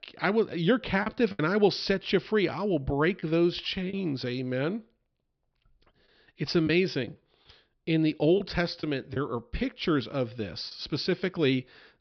I will you're captive and I will set you free. I will break those chains, amen." It's amazing. In the Old Testament, there are pictures of this, specifically